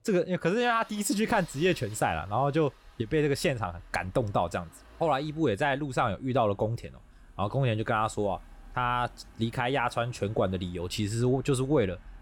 这个可是因为他第一次去看职业拳赛了，然后就也被这个现场感动到这样子。后来伊布也在路上有遇到了宫田哦、喔，然后宫田就跟他说啊，他离开亚川拳馆的理由其实是就是为